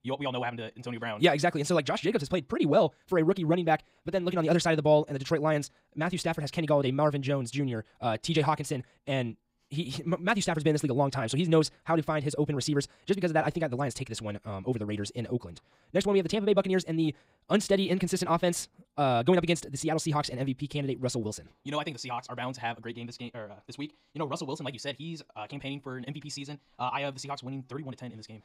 you we all know what happened to Antonio Brown. Yeah, exactly. And so like Josh Jacobs has played pretty well for a rookie running back, but then looking on the other side of the ball and the Detroit Lions, Matthew Stafford has Kenny Galladay, Marvin Jones Jr., uh, T.J. Hawkinson, and he, he M- Matthew Stafford's been in this league a long time, so he knows how to find his open receivers. Just because of that, I think the Lions take this one um, over the Raiders in Oakland. Next one, we have the Tampa Bay Buccaneers and the unsteady, inconsistent offense uh, going up against the Seattle Seahawks and MVP candidate Russell Wilson. You know, I think the Seahawks are bound to have a great game this game or, uh, this week. You know, Russell Wilson, like you said, he's uh, campaigning for an MVP season. Uh, I have the Seahawks winning thirty-one to ten in this game.